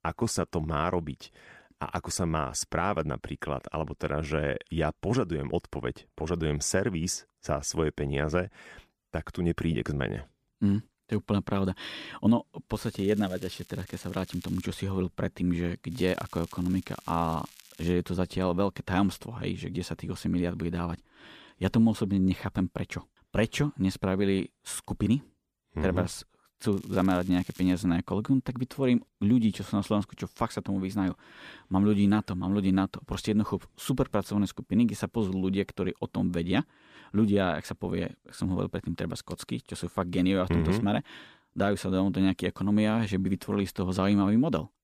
ako sa to má robiť a ako sa má správať napríklad, alebo teda, že ja požadujem odpoveď, požadujem servis za svoje peniaze, tak tu nepríde k zmene. Mm, to je úplná pravda. Ono v podstate jedna vec, ešte teraz, keď sa vrátim tomu, čo si hovoril predtým, že kde ako je ekonomika a že je to zatiaľ veľké tajomstvo, hej, že kde sa tých 8 miliard bude dávať. Ja tomu osobne nechápem prečo. Prečo nespravili skupiny, Mm-hmm. Treba, chcú zamerať nejaké peniaze na ekologiu, tak vytvorím ľudí, čo sú na Slovensku, čo fakt sa tomu vyznajú. Mám ľudí na to, mám ľudí na to, proste jednoducho superpracovné skupiny, kde sa pozrú ľudia, ktorí o tom vedia. Ľudia, ak sa povie, ako som hovoril predtým, treba skocky, čo sú fakt geniója v tomto mm-hmm. smere, dajú sa do toho nejaké ekonomia, že by vytvorili z toho zaujímavý model.